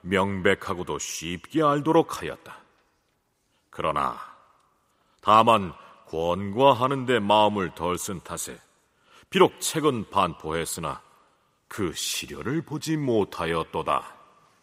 명백하고도 쉽게 알도록 하였다. 그러나 다만 권과하는데 마음을 덜쓴 탓에 비록 책은 반포했으나 그 시련을 보지 못하였도다.